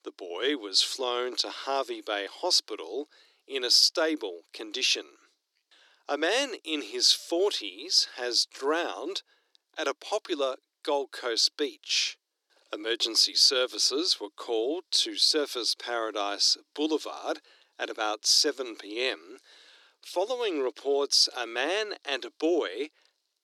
The boy was flown to Harvey Bay Hospital in a stable condition. A man in his 40s has drowned at a popular Gold Coast beach. Emergency services were called to Surface Paradise Boulevard at about 7pm. Following reports, a man and a boy